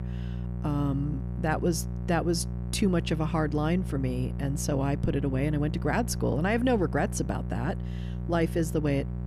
Um, that was that was too much of a hard line for me, and so I put it away and I went to grad school, and I have no regrets about that. Life is the way it